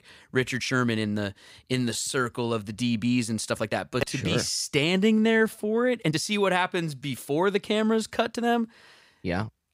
Richard Sherman in the in the circle of the DBs and stuff like that. But to sure. be standing there for it and to see what happens before the cameras cut to them, yeah,